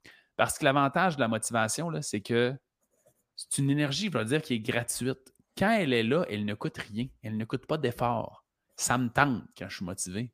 parce que l'avantage de la motivation, là, c'est que c'est une énergie je veux dire qui est gratuite. Quand elle est là, elle ne coûte rien. Elle ne coûte pas d'effort. Ça me tente quand je suis motivé.